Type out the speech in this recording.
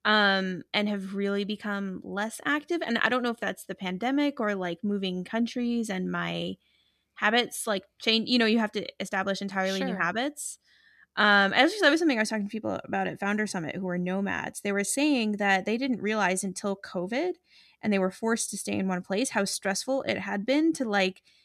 um, and have really become less active. And I don't know if that's the pandemic or like moving countries and my habits like change. You know, you have to establish entirely sure. new habits. Um, actually, that was something I was talking to people about at Founder Summit who are nomads. They were saying that they didn't realize until COVID, and they were forced to stay in one place. How stressful it had been to like